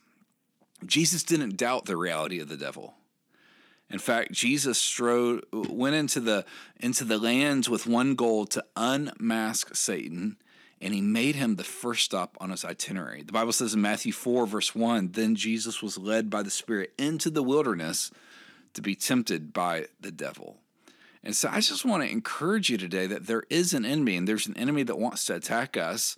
Jesus didn't doubt the reality of the devil. In fact, Jesus strode went into the into the lands with one goal to unmask Satan. And he made him the first stop on his itinerary. The Bible says in Matthew 4, verse 1 Then Jesus was led by the Spirit into the wilderness to be tempted by the devil. And so I just want to encourage you today that there is an enemy and there's an enemy that wants to attack us.